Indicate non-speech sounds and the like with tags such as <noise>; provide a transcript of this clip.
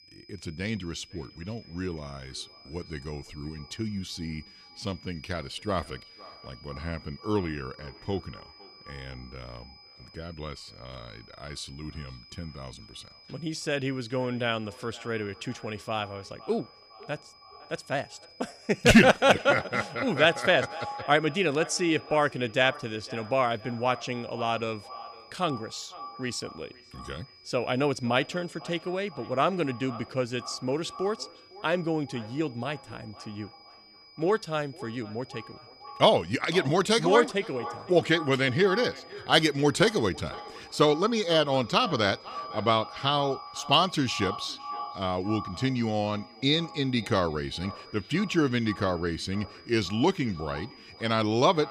it's a dangerous sport we don't realize what they go through until you see something catastrophic like what happened earlier at Pocono and um, god bless uh, I salute him 10,000 percent when he said he was going down the first rate at 225 I was like oh that's that's fast. <laughs> <yeah>. <laughs> Ooh, that's fast. All right, Medina, let's see if Barr can adapt to this. You know, Barr, I've been watching a lot of Congress recently. Okay. So I know it's my turn for takeaway, but what I'm going to do because it's motorsports, I'm going to yield my time to you. More time for you, more takeaway. Oh, you, I get more takeaway? More takeaway time. Okay, well, then here it is. I get more takeaway time. So let me add on top of that about how sponsorships – uh, we'll continue on in IndyCar racing. The future of IndyCar racing is looking bright, and I love it